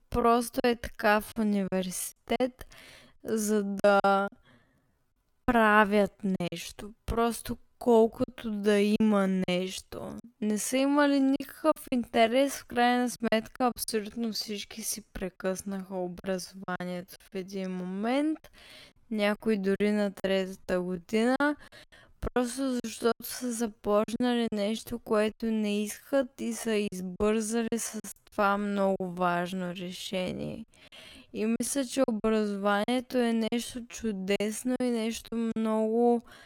просто е така в университет, за да. Правят нещо. Просто колкото да има нещо. Не са имали никакъв интерес. В крайна сметка, абсолютно всички си прекъснаха образованието в един момент. Някой дори на третата година. Просто защото са започнали нещо, което не искат и са избързали с това много важно решение. И мисля, че образованието е нещо чудесно и нещо много